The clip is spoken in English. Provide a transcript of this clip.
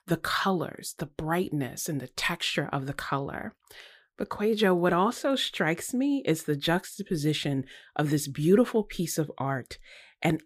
the colors, the brightness, and the texture of the color. But Quajo, what also strikes me is the juxtaposition of this beautiful piece of art, and